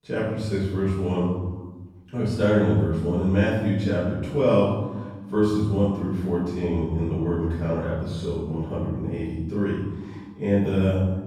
chapter 6, verse 1, or starting in verse 1, in Matthew chapter 12, verses 1 through 14, in the Word Encounter, episode 183. And uh,